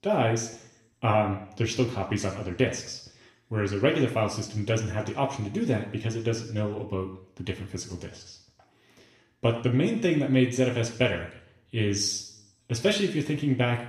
dies, um, there's still copies on other disks. Whereas a regular file system doesn't have the option to do that because it doesn't know about the different physical disks. But the main thing that made ZFS better is. Especially if you're thinking back